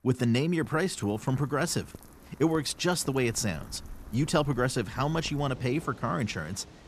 with the Name Your Price tool from Progressive. It works just the way it sounds. You tell Progressive how much you want to pay for car insurance,